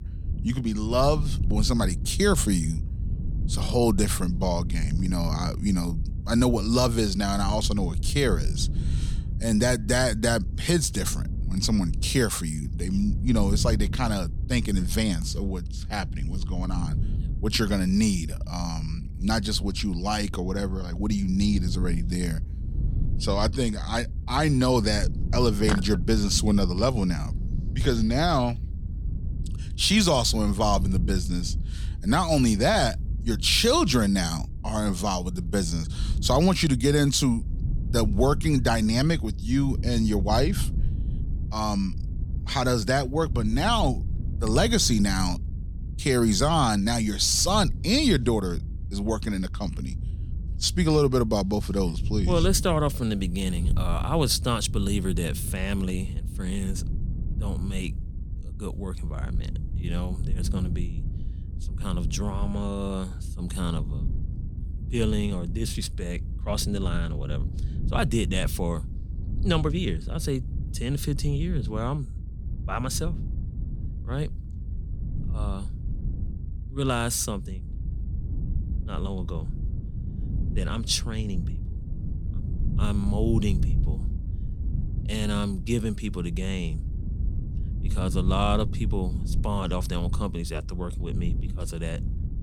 you could be loved but when somebody cares for you it's a whole different ball game you know i you know I know what love is now and I also know what care is. And that that that hits different when someone care for you. They, you know, it's like they kind of think in advance of what's happening, what's going on, yeah. what you're gonna need. Um, not just what you like or whatever. Like, what do you need is already there. So I think I I know that elevated your business to another level now because now she's also involved in the business, and not only that, your children now are involved with the business. So I want you to get into. The working dynamic with you and your wife, um, how does that work? But now the legacy now carries on. Now your son and your daughter is working in the company. Speak a little bit about both of those, please. Well, let's start off from the beginning. Uh, I was a staunch believer that family and friends don't make a good work environment. You know, there's gonna be some kind of drama, some kind of a feeling or disrespect crossing the line or whatever. So, I did that for a number of years. I'd say 10 to 15 years where I'm by myself, right? Uh, realized something not long ago that I'm training people, I'm, I'm molding people, and I'm giving people the game because a lot of people spawned off their own companies after working with me because of that